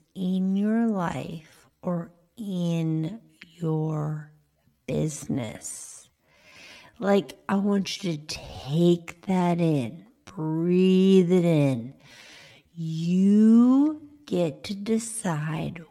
in your life or in your business. Like, I want you to take that in, breathe it in. You get to decide